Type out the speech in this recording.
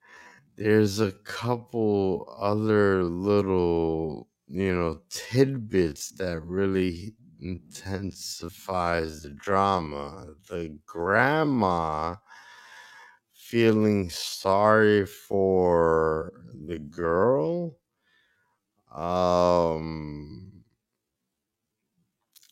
there's a couple other little you know tidbits that really intensifies the drama the grandma feeling sorry for the girl